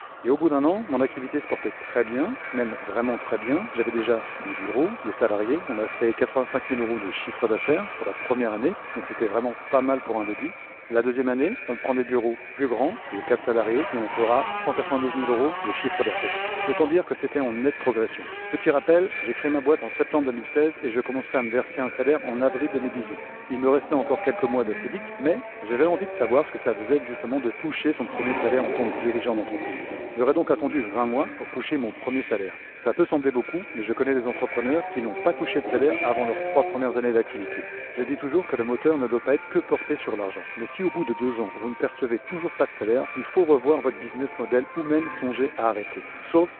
Et au bout d'un an, mon activité se portait très bien, même vraiment très bien. J'avais déjà des bureaux, des salariés. On a fait 85 000 euros de chiffre d'affaires pour la première année, donc c'était vraiment pas mal pour un début. La deuxième année, on prend des bureaux plus grands, j'ai 4 salariés, et on fera 192 000 euros de chiffre d'affaires. Autant dire que c'était en nette progression. Petit rappel, j'ai créé ma boîte en septembre 2016 et je commencerai à me verser un salaire en avril 2018. Il me restait encore quelques mois d'assédic, mais j'avais envie de savoir ce que ça faisait justement de toucher son premier salaire en tant que dirigeant d'entreprise. J'aurais donc attendu 20 mois pour toucher mon premier salaire. Ça peut sembler beaucoup, mais je connais des entrepreneurs qui n'ont pas touché de salaire avant leurs trois premières années d'activité. Je dis toujours que le moteur ne doit pas être que porté sur l'argent. Mais si au bout de deux ans, vous ne percevez toujours pas de salaire, il faut revoir votre business model ou même songer à arrêter. Sauf